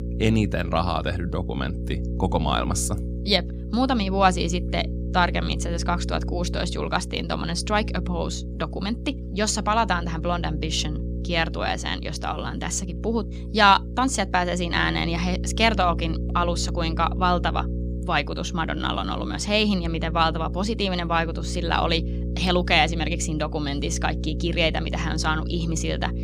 eniten rahaa tehdy dokumentti koko maailmassa. Jep. Muutamia vuosia sitten, tarkemmin itse asiassa 2016, julkaistiin tuommoinen Strike a dokumentti jossa palataan tähän Blonde Ambition kiertueeseen, josta ollaan tässäkin puhut. Ja tanssijat pääsee siinä ääneen ja he kertookin alussa, kuinka valtava vaikutus Madonnalla on ollut myös heihin ja miten valtava positiivinen vaikutus sillä oli. He lukee esimerkiksi siinä dokumentissa kaikki kirjeitä, mitä hän on saanut ihmisiltä,